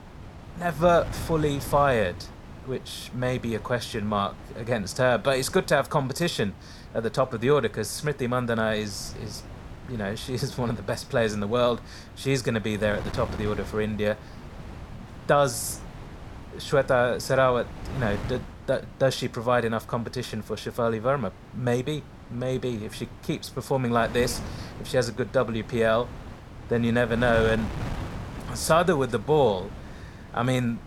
Never fully fired, which may be a question mark against her. But it's good to have competition at the top of the order because Smriti Mandana is, is you know, she is one of the best players in the world. She's going to be there at the top of the order for India. Does Shweta Sarawat, you know, do, do, does she provide enough competition for Shefali Verma? Maybe maybe if she keeps performing like this, yeah. if she has a good wpl, then you never know. and sada with the ball. i mean,